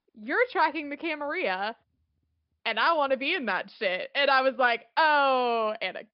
you're tracking the Camarilla and I want to be in that shit. And I was like, oh,